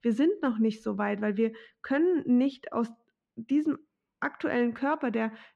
wir sind noch nicht so weit weil wir können nicht aus diesem aktuellen Körper der